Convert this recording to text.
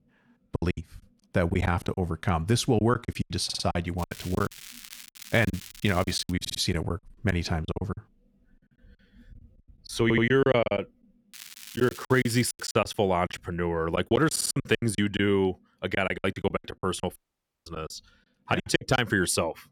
belief that we have to overcome. This will work if you decide you want it to work. And, you know, obviously we've seen it work many times over. So you're a, you're a crazy successful entrepreneur. Like, what are some things you do? Again, I like to go back to personal family business. How yeah. do you take time for yourself?